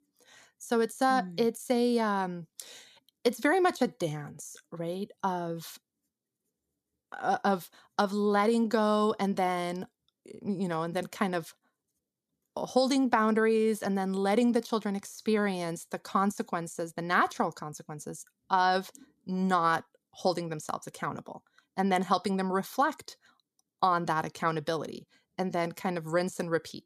so it's a mm. it's a um, it's very much a dance right of of of letting go and then you know and then kind of holding boundaries and then letting the children experience the consequences the natural consequences of not holding themselves accountable and then helping them reflect On that accountability and then kind of rinse and